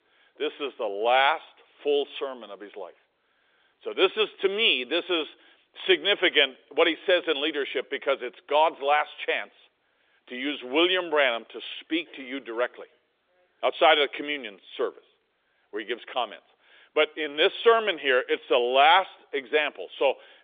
This is the last full sermon of his life. So this is, to me, this is significant, what he says in leadership, because it's God's last chance to use William Branham to speak to you directly, outside of a communion service, where he gives comments. But in this sermon here, it's the last example. So,